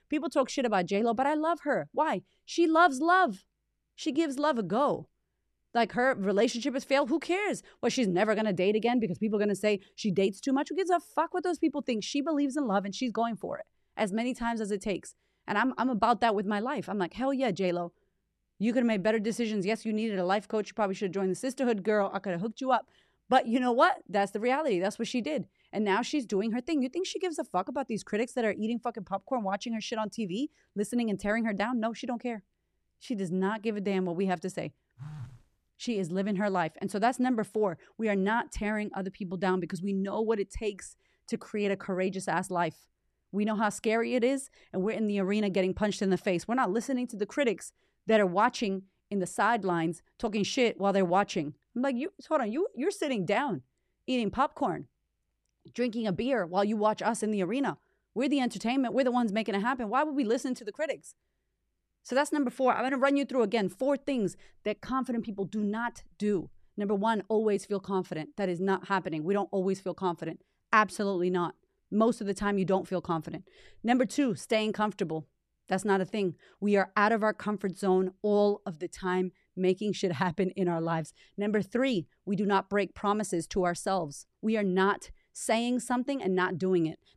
people talk shit about JLo, but I love her. Why? She loves love, she gives love a go like her relationship has failed who cares well she's never going to date again because people are going to say she dates too much who gives a fuck what those people think she believes in love and she's going for it as many times as it takes and i'm, I'm about that with my life i'm like hell yeah jay lo you could have made better decisions yes you needed a life coach you probably should have joined the sisterhood girl i could have hooked you up but you know what that's the reality that's what she did and now she's doing her thing you think she gives a fuck about these critics that are eating fucking popcorn watching her shit on tv listening and tearing her down no she don't care she does not give a damn what we have to say she is living her life. And so that's number 4. We are not tearing other people down because we know what it takes to create a courageous ass life. We know how scary it is and we're in the arena getting punched in the face. We're not listening to the critics that are watching in the sidelines talking shit while they're watching. I'm like you hold on, you you're sitting down eating popcorn, drinking a beer while you watch us in the arena. We're the entertainment. We're the ones making it happen. Why would we listen to the critics? So that's number four. I'm gonna run you through again four things that confident people do not do. Number one, always feel confident. That is not happening. We don't always feel confident. Absolutely not. Most of the time, you don't feel confident. Number two, staying comfortable. That's not a thing. We are out of our comfort zone all of the time, making shit happen in our lives. Number three, we do not break promises to ourselves. We are not saying something and not doing it.